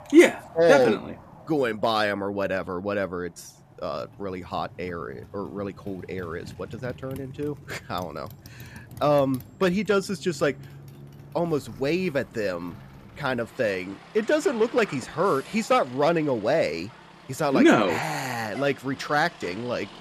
yeah, definitely going by him or whatever, whatever. It's. Uh, really hot air or really cold air is. What does that turn into? I don't know. Um, but he does this just like almost wave at them kind of thing. It doesn't look like he's hurt. He's not running away. He's not like, no. mad, like retracting, like